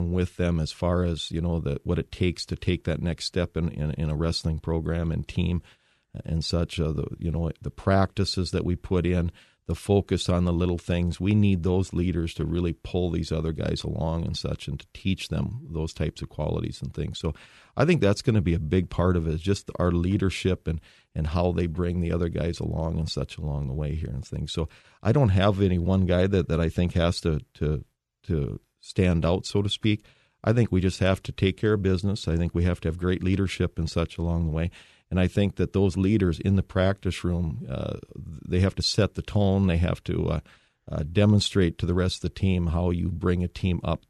with them as far as, you know, the, what it takes to take that next step in, in, in a wrestling program and team. And such, uh, the you know the practices that we put in, the focus on the little things. We need those leaders to really pull these other guys along and such, and to teach them those types of qualities and things. So, I think that's going to be a big part of it. Just our leadership and, and how they bring the other guys along and such along the way here and things. So, I don't have any one guy that that I think has to to to stand out so to speak. I think we just have to take care of business. I think we have to have great leadership and such along the way. And I think that those leaders in the practice room, uh, they have to set the tone. They have to uh, uh, demonstrate to the rest of the team how you bring a team up,